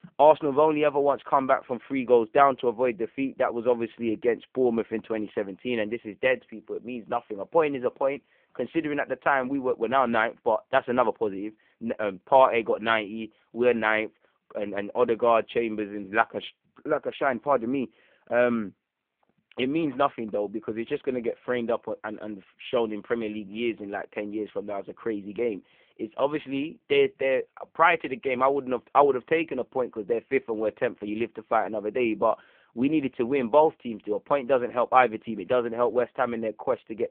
Arsenal have only ever once come back from three goals down to avoid defeat. That was obviously against Bournemouth in 2017, and this is dead people. It means nothing. A point is a point. Considering at the time we were, we're now ninth, but that's another positive. Um, part A got ninety. We're ninth, and and Odegaard, Chambers, and a Lakersh- shine. Pardon me. Um it means nothing though because it's just gonna get framed up and, and shown in Premier League years in like ten years from now as a crazy game. It's obviously they they prior to the game I wouldn't have I would have taken a point because they're fifth and we're tenth for you live to fight another day. But we needed to win both teams. To a point doesn't help either team. It doesn't help West Ham in their quest to